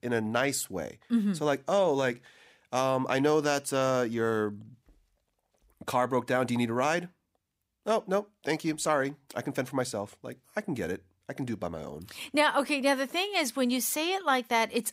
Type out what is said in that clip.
in a nice way. Mm-hmm. So, like, Oh, like, um, I know that uh, your car broke down. Do you need a ride? No, oh, no, thank you. I'm sorry. I can fend for myself. Like, I can get it. I can do it by my own. Now, okay. Now, the thing is, when you say it like that, it's